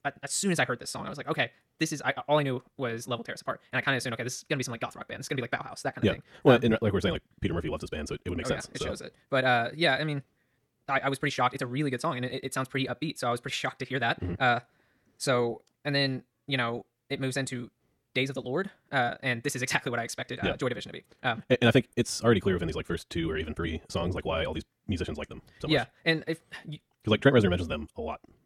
as soon as i heard this song i was like okay this is i all i knew was level terrace apart, and I kind of assumed okay, this is gonna be some like goth rock band, it's gonna be like Bauhaus, that kind of yeah. thing. Well, um, and like we we're saying, like Peter Murphy loves this band, so it, it would make oh, sense, yeah. it so. shows it, but uh, yeah, I mean, I, I was pretty shocked. It's a really good song, and it, it, it sounds pretty upbeat, so I was pretty shocked to hear that. Mm-hmm. Uh, so and then you know, it moves into Days of the Lord. Uh, and this is exactly what I expected. Uh, yeah. Joy Division to be. Um, and, and I think it's already clear within these like first two or even three songs, like why all these musicians like them so yeah. much. Yeah, and if because like Trent Reznor mentions them a lot.